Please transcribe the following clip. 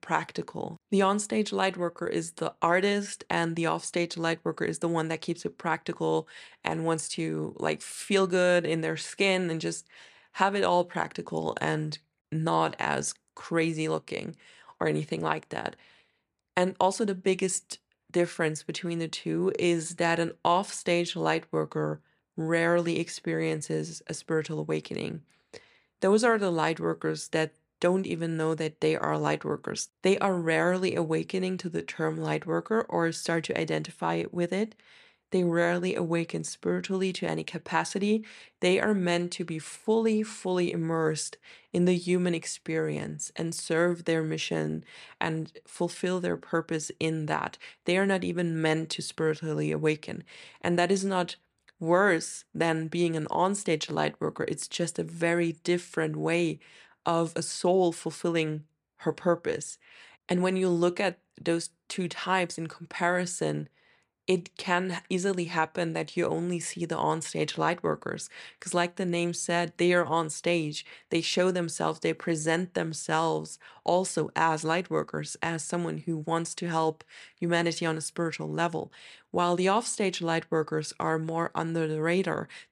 practical. The onstage light worker is the artist, and the offstage light worker is the one that keeps it practical and wants to like feel good in their skin and just have it all practical and not as crazy looking or anything like that. And also the biggest difference between the two is that an off-stage worker rarely experiences a spiritual awakening. Those are the light workers that don't even know that they are light workers. They are rarely awakening to the term light worker or start to identify with it. They rarely awaken spiritually to any capacity. They are meant to be fully, fully immersed in the human experience and serve their mission and fulfill their purpose in that. They are not even meant to spiritually awaken, and that is not worse than being an onstage light worker. It's just a very different way. Of a soul fulfilling her purpose. And when you look at those two types in comparison, it can easily happen that you only see the on-stage light workers, because, like the name said, they are on stage. They show themselves. They present themselves also as light workers, as someone who wants to help humanity on a spiritual level. While the off-stage light workers are more under the radar.